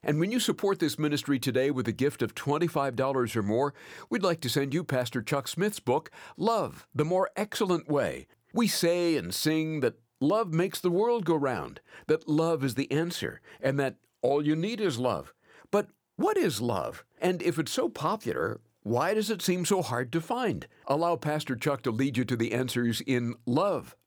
And when you support this ministry today with a gift of $25 or more, we'd like to send you Pastor Chuck Smith's book, Love, The More Excellent Way. We say and sing that love makes the world go round, that love is the answer, and that all you need is love. But what is love? And if it's so popular, why does it seem so hard to find? Allow Pastor Chuck to lead you to the answers in love,